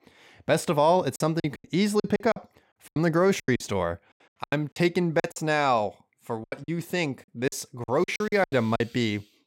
Best of all, it's something you can easily pick up from the grocery store. I'm taking bets now for what you think this grocery item might be